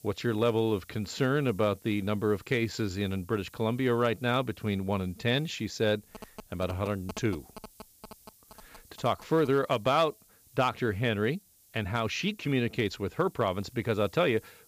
what's your level of concern about the number of cases in British Columbia right now between one and ten, she said about one hundred and two. To talk further about doctor Henry. And how she communicates with her province, because I'll tell you,